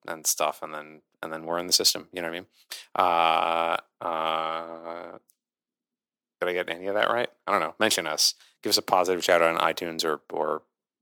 and stuff. And then, and then we're in the system. You know what I mean? Uh, uh, did I get any of that right? I don't know. Mention us. Give us a positive shout out on iTunes or, or